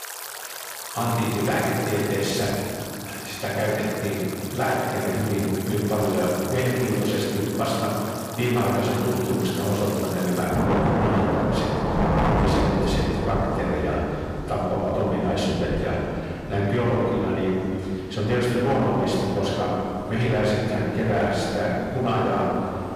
antiikin lääketieteessä sitä käytettiin lääkkeenä hyvin, hyvin, paljon ja mielenkiintoisesti vasta viimeaikaiset tutkimukset on osoittanut nämä hunajan tämmöiset antiseptiset bakteereja tappavat ominaisuudet ja näin biologina, niin se on tietysti luonnollista, koska mehiläisethän kerää sitä hunajaa,